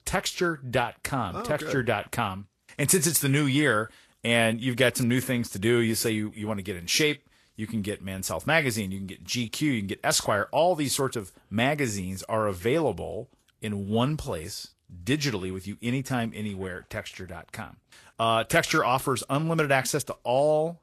texture.com oh, texture.com good. and since it's the new year and you've got some new things to do you say you, you want to get in shape you can get man's health magazine you can get gq you can get esquire all these sorts of magazines are available in one place digitally with you anytime anywhere at texture.com uh, texture offers unlimited access to all